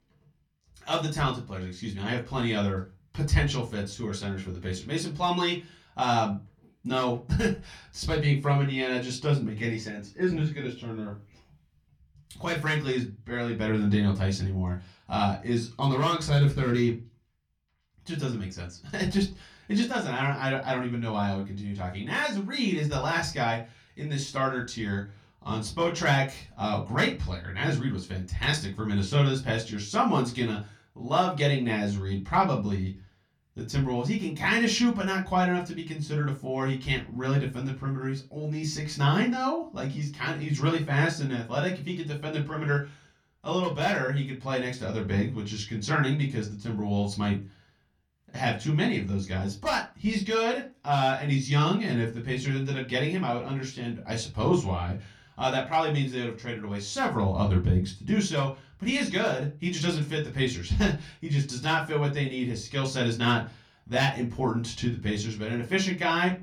of the talented players, excuse me, I have plenty other potential fits who are centers for the Pacers. Mason Plumley, um, no, despite being from Indiana, just doesn't make any sense. Isn't as good as Turner quite frankly is barely better than daniel tyson anymore uh, is on the wrong side of 30 just doesn't make sense it just it just doesn't i don't i don't even know why i would continue talking Naz reed is the last guy in this starter tier on spotrack uh, great player Naz reed was fantastic for minnesota this past year someone's gonna love getting Naz reed probably the Timberwolves. He can kind of shoot, but not quite enough to be considered a four. He can't really defend the perimeter. He's only six nine, though. Like he's kind of he's really fast and athletic. If he could defend the perimeter a little better, he could play next to other bigs, which is concerning because the Timberwolves might have too many of those guys but he's good uh and he's young and if the pacers ended up getting him i would understand i suppose why uh, that probably means they would have traded away several other bigs to do so but he is good he just doesn't fit the pacers he just does not fit what they need his skill set is not that important to the pacers but an efficient guy